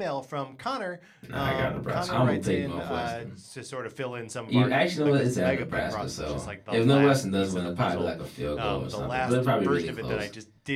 Nah, I got Nebraska. I'm going to pick Northwestern. You actually know what? It's at Nebraska. So if Northwestern does win, it'd probably be like a field goal or something, but it'd probably be really close.